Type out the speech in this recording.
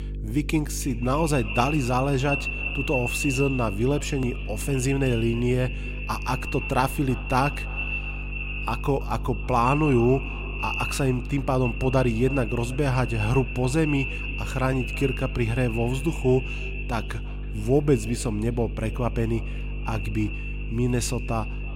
Vikings si naozaj dali záležať túto off-season na vylepšení ofenzívnej línie a ak to trafili tak, ako, ako plánujú a ak sa im tým pádom podarí jednak rozbiehať hru po zemi a chrániť Kirk'a pri hre vo vzduchu, tak vôbec by som nebol prekvapený, ak by Minnesota